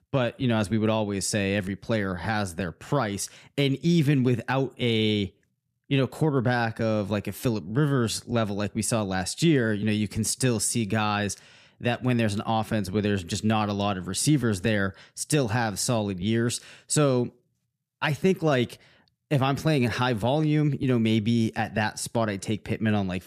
but you know as we would always say every player has their price and even without a you know, quarterback of like a Philip Rivers level, like we saw last year, you know, you can still see guys that when there's an offense where there's just not a lot of receivers there still have solid years. So I think, like, if I'm playing in high volume, you know, maybe at that spot, I take Pittman on like